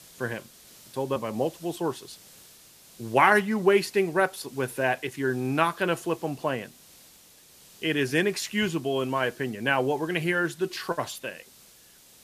for him I told that by multiple sources why are you wasting reps with that if you're not going to flip them playing it is inexcusable in my opinion now what we're going to hear is the trust thing